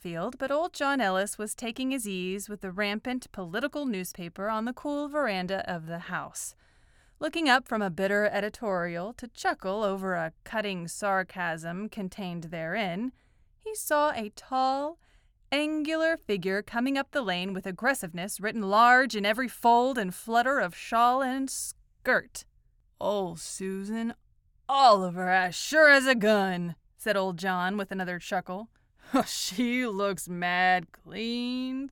field, but old John Ellis was taking his ease with the rampant political newspaper on the cool veranda of the house. Looking up from a bitter editorial to chuckle over a cutting sarcasm contained therein, he saw a tall, Angular figure coming up the lane with aggressiveness written large in every fold and flutter of shawl and skirt. Old Susan, Oliver, as sure as a gun, said Old John with another chuckle. Oh, she looks mad clean